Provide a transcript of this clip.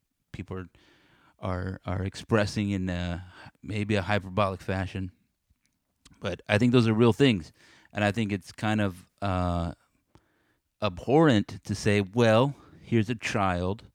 people are, are, are expressing in a, maybe a hyperbolic fashion, but I think those are real things. And I think it's kind of, uh, Abhorrent to say, well, here's a child